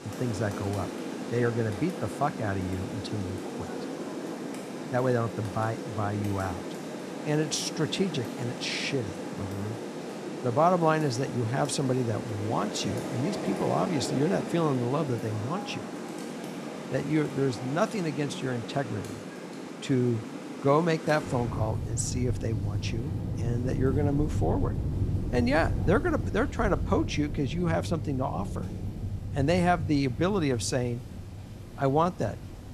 and things that go up. They are going to beat the fuck out of you until you quit. That way, they don't have to buy, buy you out. And it's strategic and it's shitty. Mm hmm. The bottom line is that you have somebody that wants you and these people obviously you're not feeling the love that they want you that you there's nothing against your integrity to go make that phone call and see if they want you and that you're going to move forward. And yeah, they're going to they're trying to poach you cuz you have something to offer. And they have the ability of saying I want that.